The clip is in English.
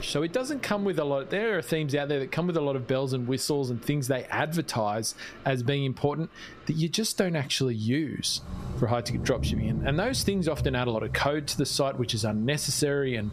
So it doesn't come with a lot. There are themes out there that come with a lot of bells and whistles and things they advertise as being important that you just don't actually use for high ticket drop shipping. And those things often add a lot of code to the site, which is unnecessary and